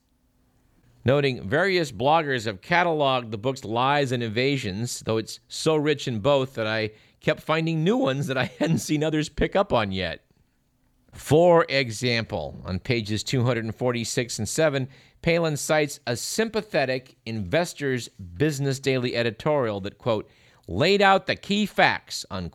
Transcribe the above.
Noting various bloggers have cataloged the book's lies and evasions, though it's so rich in both that I kept finding new ones that I hadn't seen others pick up on yet. For example, on pages 246 and 7, Palin cites a sympathetic Investors Business Daily editorial that, quote, laid out the key facts,